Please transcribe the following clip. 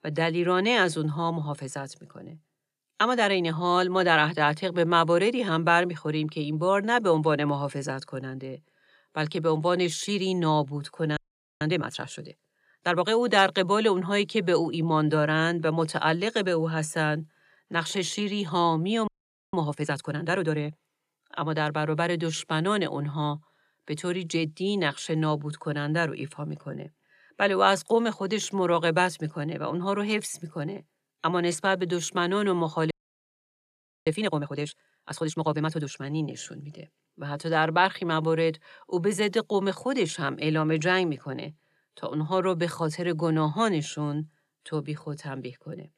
و دلیرانه از اونها محافظت میکنه. اما در این حال ما در عهد به مواردی هم بر که این بار نه به عنوان محافظت کننده بلکه به عنوان شیری نابود کننده مطرح شده. در واقع او در قبال اونهایی که به او ایمان دارند و متعلق به او هستند، نقش شیری حامی و محافظت کننده رو داره، اما در برابر دشمنان اونها به طوری جدی نقش نابود کننده رو ایفا میکنه. بله او از قوم خودش مراقبت میکنه و اونها رو حفظ میکنه. اما نسبت به دشمنان و مخالفین قوم خودش از خودش مقاومت و دشمنی نشون میده. و حتی در برخی موارد او به ضد قوم خودش هم اعلام جنگ میکنه تا اونها رو به خاطر گناهانشون توبی خود تنبیه کنه.